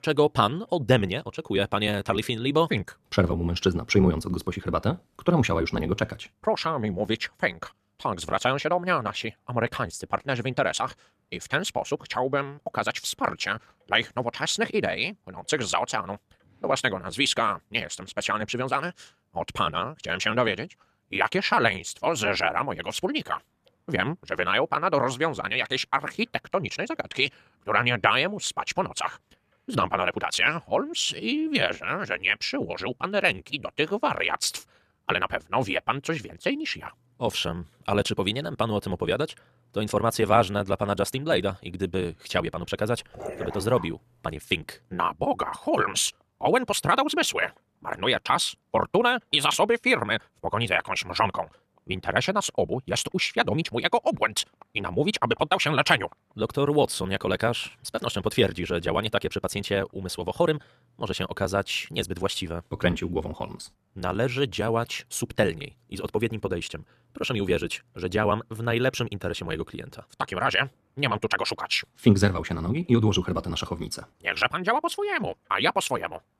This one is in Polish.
czego pan ode mnie oczekuje, panie Tarlefin.ly, bo Fink! przerwał mu mężczyzna, przyjmując od gosposi herbatę, która musiała już na niego czekać. Proszę mi mówić, Fink! Tak, zwracają się do mnie nasi amerykańscy partnerzy w interesach, i w ten sposób chciałbym okazać wsparcie. Dla ich nowoczesnych idei, płynących z za oceanu, do własnego nazwiska nie jestem specjalnie przywiązany. Od pana chciałem się dowiedzieć, jakie szaleństwo zeżera mojego wspólnika? Wiem, że wynają pana do rozwiązania jakiejś architektonicznej zagadki, która nie daje mu spać po nocach. Znam pana reputację, Holmes, i wierzę, że nie przyłożył pan ręki do tych wariactw, Ale na pewno wie pan coś więcej niż ja. Owszem, ale czy powinienem panu o tym opowiadać? To informacje ważne dla pana Justin Blade'a i gdyby chciał je panu przekazać, to by to zrobił, panie Fink. Na boga, Holmes. Owen postradał zmysły. Marnuje czas. Fortunę i zasoby firmy w pogoni za jakąś mrzonką. W interesie nas obu jest uświadomić mu jego obłęd i namówić, aby poddał się leczeniu. Doktor Watson, jako lekarz, z pewnością potwierdzi, że działanie takie przy pacjencie umysłowo chorym może się okazać niezbyt właściwe. Pokręcił głową Holmes. Należy działać subtelniej i z odpowiednim podejściem. Proszę mi uwierzyć, że działam w najlepszym interesie mojego klienta. W takim razie nie mam tu czego szukać. Fink zerwał się na nogi i odłożył herbatę na szachownicę. Niechże pan działa po swojemu, a ja po swojemu.